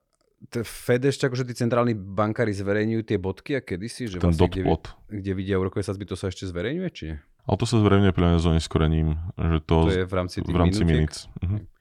Fed ešte akože tí centrálni bankári zverejňujú tie bodky a si, Že Ten vlastne, kde, kde, vidia úrokové sadzby, to sa ešte zverejňuje, či nie? Ale to sa zverejňuje pri mňa zóne Že to, to, je v rámci, v rámci tých minútek. Minútek. Mhm.